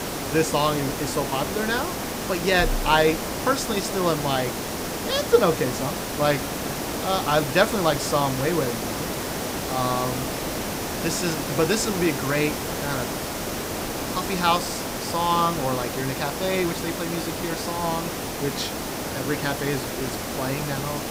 this song is, is so popular now, but yet I personally still am like, eh, it's an okay song. Like yeah. uh, I definitely like some way, way more. Um this is, but this would be a great kind of coffee house song or like you're in a cafe, which they play music here song, which every cafe is, is playing now.